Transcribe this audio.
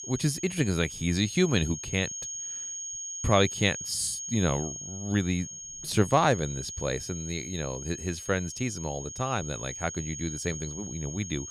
which is interesting, is like he's a human who can't probably can't you know really. Survive in this place, and the you know his friends tease him all the time that like how could you do the same things we you know we do